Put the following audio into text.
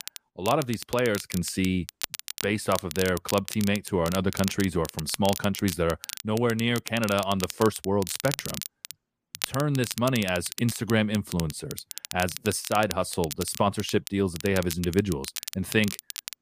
a lot of these players can see based off of their club teammates who are in other countries or from small countries that are nowhere near Canada on the first world spectrum turn this money as instagram influencers as the side hustle the sponsorship deals that they have as individuals and think